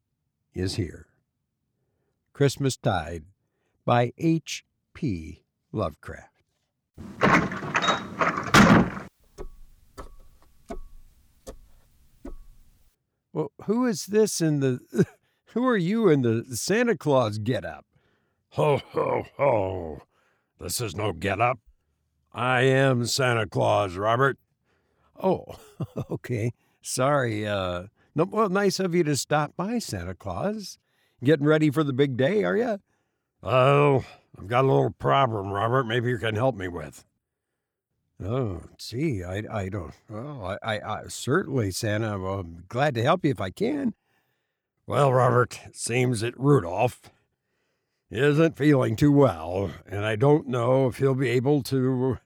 is here. christmastide. by h. p. lovecraft. Well, who is this in the? Who are you in the Santa Claus getup? Ho, ho, ho! This is no get-up. I am Santa Claus, Robert. Oh, okay. Sorry. Uh, no, well, nice of you to stop by, Santa Claus. Getting ready for the big day, are you? Oh, well, I've got a little problem, Robert. Maybe you can help me with. Oh, see, I, I don't. Well, oh, I, I, I certainly, Santa. Well, I'm glad to help you if I can. Well, Robert, it seems that Rudolph isn't feeling too well, and I don't know if he'll be able to,